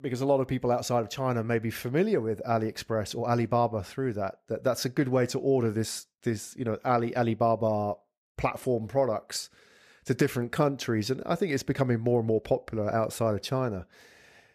Because a lot of people outside of China may be familiar with AliExpress or Alibaba through that. That that's a good way to order this this, you know, Ali Alibaba platform products to different countries. And I think it's becoming more and more popular outside of China.